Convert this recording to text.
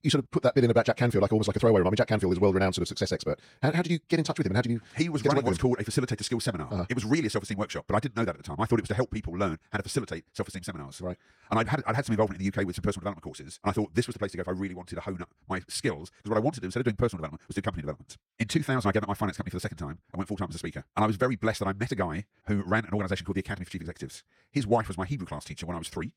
you sort of put that bit in about Jack Canfield, like almost like a throwaway remark. I mean, Jack Canfield is a world-renowned sort of success expert. How, how did you get in touch with him, and how did you? He was get running to work what's called a facilitator skills seminar. Uh-huh. It was really a self-esteem workshop, but I didn't know that at the time. I thought it was to help people learn how to facilitate self-esteem seminars, right? And I'd had I'd had some involvement in the UK with some personal development courses, and I thought this was the place to go if I really wanted to hone up. My skills, because what I wanted to do instead of doing personal development was do company development. In 2000, I gave up my finance company for the second time and went full time as a speaker. And I was very blessed that I met a guy who ran an organization called the Academy for Chief Executives. His wife was my Hebrew class teacher when I was three,